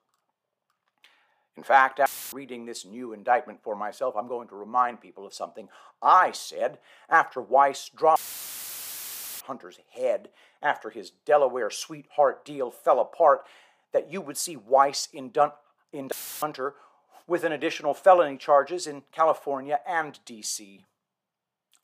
In fact, after reading this new indictment for myself, I'm going to remind people of something I said after Weiss dropped Hunter's head, after his Delaware sweetheart deal fell apart, that you would see Weiss indict Hunter with an additional felony charges in california and d.c.